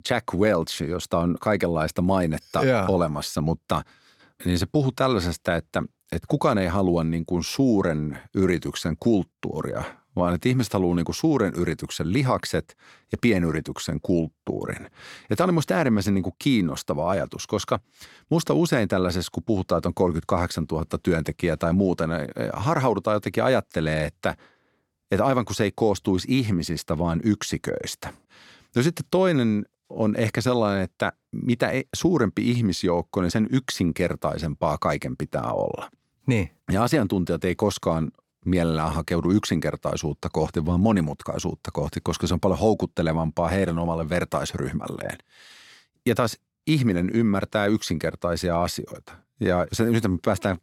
Jack Welch, josta on kaikenlaista mainetta yeah. olemassa, mutta niin se puhu tällaisesta, että, että kukaan ei halua niin kuin suuren yrityksen kulttuuria, vaan että ihmiset haluaa niin suuren yrityksen lihakset ja pienyrityksen kulttuurin. Ja tämä on minusta äärimmäisen niin kiinnostava ajatus, koska minusta usein tällaisessa, kun puhutaan, että on 38 000 työntekijää tai muuten, niin harhaudutaan jotenkin ajattelee, että, että aivan kun se ei koostuisi ihmisistä, vaan yksiköistä. No sitten toinen on ehkä sellainen, että mitä suurempi ihmisjoukko, niin sen yksinkertaisempaa kaiken pitää olla. Niin. Ja asiantuntijat ei koskaan mielellään hakeudu yksinkertaisuutta kohti, vaan monimutkaisuutta kohti, koska se on paljon houkuttelevampaa heidän omalle vertaisryhmälleen. Ja taas ihminen ymmärtää yksinkertaisia asioita. Ja nyt me päästään